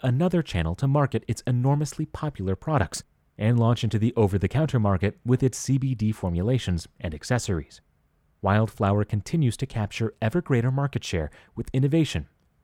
another channel to market its enormously popular products and launch into the over the counter market with its CBD formulations and accessories. Wildflower continues to capture ever greater market share with innovation.